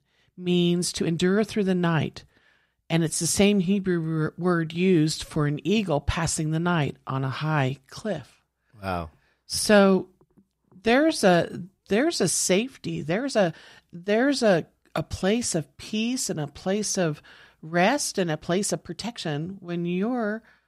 means to endure through the night and it's the same hebrew r- word used for an eagle passing the night on a high cliff wow so there's a there's a safety there's a there's a a place of peace and a place of Rest in a place of protection when you're